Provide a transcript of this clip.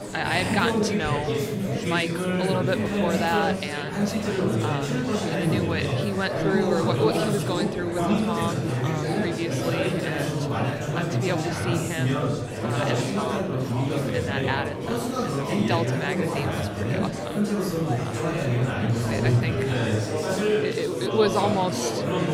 I, I had gotten to know Mike a little bit before that, and um, kind of knew what he went through or what what he was going through with his mom um, previously, and uh, to be able to see him uh, and his mom uh, in that ad. Uh, and, and Delta magazine was pretty awesome. Um, I, I think it, it was almost